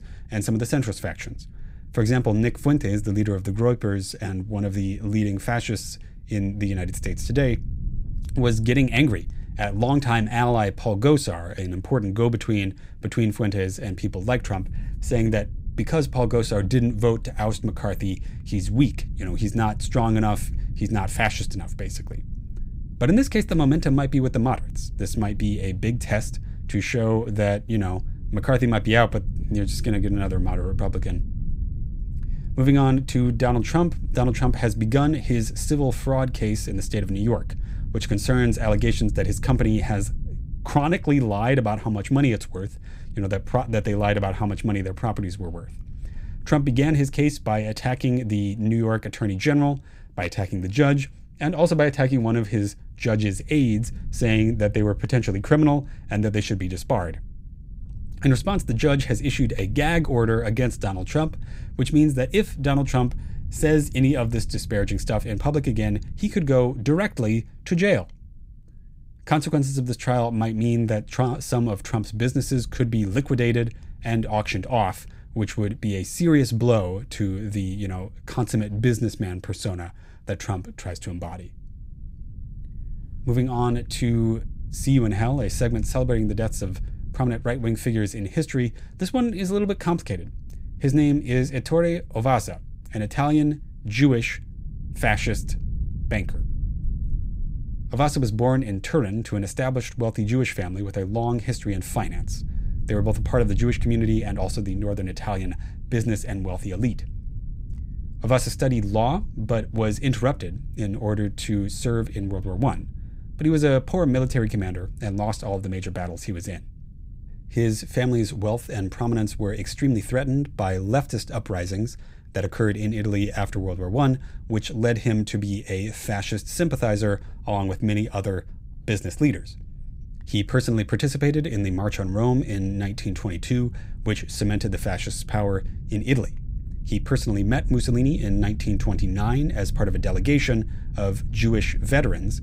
and some of the centrist factions. For example, Nick Fuentes, the leader of the Groipers and one of the leading fascists in the United States today. Was getting angry at longtime ally Paul Gosar, an important go between between Fuentes and people like Trump, saying that because Paul Gosar didn't vote to oust McCarthy, he's weak. You know, he's not strong enough. He's not fascist enough, basically. But in this case, the momentum might be with the moderates. This might be a big test to show that, you know, McCarthy might be out, but you're just going to get another moderate Republican. Moving on to Donald Trump. Donald Trump has begun his civil fraud case in the state of New York which concerns allegations that his company has chronically lied about how much money it's worth, you know that pro- that they lied about how much money their properties were worth. Trump began his case by attacking the New York Attorney General, by attacking the judge, and also by attacking one of his judge's aides saying that they were potentially criminal and that they should be disbarred. In response, the judge has issued a gag order against Donald Trump, which means that if Donald Trump says any of this disparaging stuff in public again, he could go directly to jail. Consequences of this trial might mean that tr- some of Trump's businesses could be liquidated and auctioned off, which would be a serious blow to the, you know, consummate businessman persona that Trump tries to embody. Moving on to See You in Hell, a segment celebrating the deaths of prominent right wing figures in history, this one is a little bit complicated. His name is Ettore Ovasa. An Italian Jewish fascist banker. Avassa was born in Turin to an established wealthy Jewish family with a long history in finance. They were both a part of the Jewish community and also the northern Italian business and wealthy elite. Avassa studied law but was interrupted in order to serve in World War I. But he was a poor military commander and lost all of the major battles he was in. His family's wealth and prominence were extremely threatened by leftist uprisings that occurred in Italy after World War I, which led him to be a fascist sympathizer along with many other business leaders. He personally participated in the March on Rome in 1922, which cemented the fascist power in Italy. He personally met Mussolini in 1929 as part of a delegation of Jewish veterans,